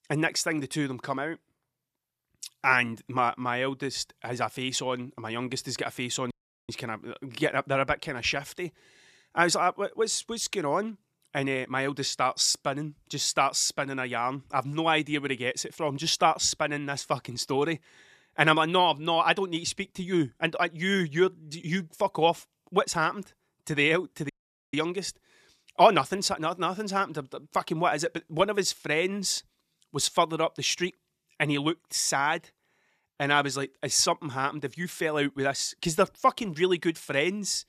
and next thing, the two of them come out. And my my eldest has a face on. My youngest has got a face on. He's kind of getting up. They're a bit kind of shifty. I was like, "What's, what's going on?" And uh, my eldest starts spinning. Just starts spinning a yarn. I have no idea where he gets it from. Just starts spinning this fucking story. And I'm like, "No, I'm not, I don't need to speak to you. And uh, you, you, you, fuck off." What's happened to the to the youngest? Oh, nothing's, nothing's happened. Fucking what is it? But one of his friends was further up the street, and he looked sad. And I was like, has something happened? If you fell out with us? Because they're fucking really good friends.